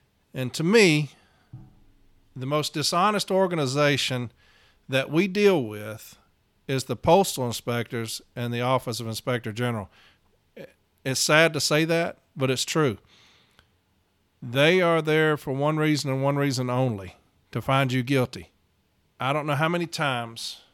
And to me, the most dishonest organization... That we deal with is the postal inspectors and the Office of Inspector General. It's sad to say that, but it's true. They are there for one reason and one reason only to find you guilty. I don't know how many times